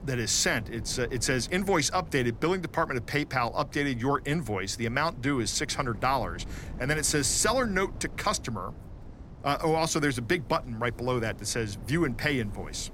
that is sent. It's, uh, it says, Invoice updated, billing department of PayPal updated your invoice. The amount due is $600. And then it says, Seller note to customer. Uh, oh, also, there's a big button right below that that says View and Pay Invoice.